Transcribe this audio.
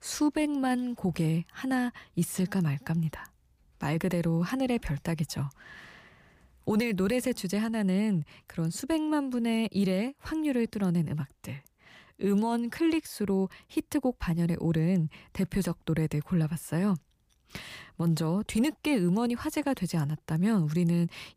수백만 곡에 하나 있을까 말까입니다 말 그대로 하늘의 별따기죠 오늘 노래의 주제 하나는 그런 수백만 분의 일에 확률을 뚫어낸 음악들 음원 클릭수로 히트곡 반열에 오른 대표적 노래들 골라봤어요 먼저 뒤늦게 음원이 화제가 되지 않았다면 우리는